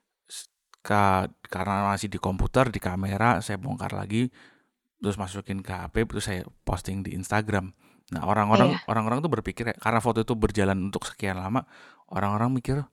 ke, karena masih di komputer, di kamera, saya bongkar lagi terus masukin ke HP terus saya posting di Instagram. Nah, orang-orang eh ya. orang-orang itu berpikir kayak karena foto itu berjalan untuk sekian lama, orang-orang mikir,